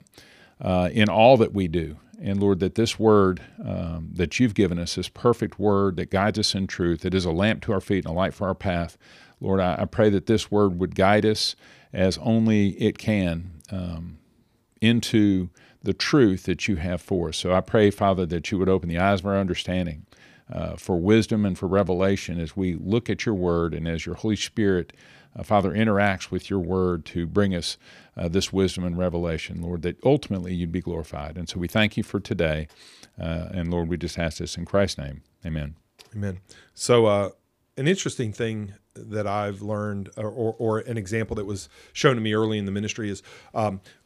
uh, in all that we do. And Lord, that this Word um, that you've given us, this perfect Word that guides us in truth, it is a lamp to our feet and a light for our path. Lord, I, I pray that this Word would guide us as only it can um, into. The truth that you have for us. So I pray, Father, that you would open the eyes of our understanding uh, for wisdom and for revelation as we look at your word and as your Holy Spirit, uh, Father, interacts with your word to bring us uh, this wisdom and revelation, Lord, that ultimately you'd be glorified. And so we thank you for today. Uh, and Lord, we just ask this in Christ's name. Amen. Amen. So, uh, an interesting thing. That I've learned, or or an example that was shown to me early in the ministry is um, a,